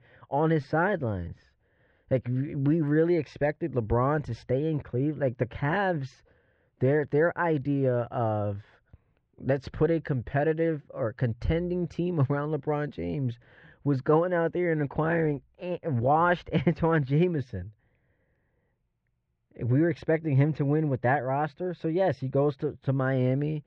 on his sidelines. Like we really expected, LeBron to stay in Cleveland. Like the Cavs, their their idea of. Let's put a competitive or contending team around LeBron James, was going out there and acquiring washed Antoine Jameson. We were expecting him to win with that roster. So, yes, he goes to, to Miami.